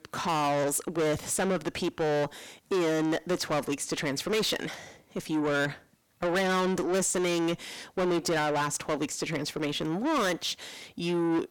calls with some of the people in the 12 weeks to transformation. If you were around listening when we did our last 12 weeks to transformation launch, you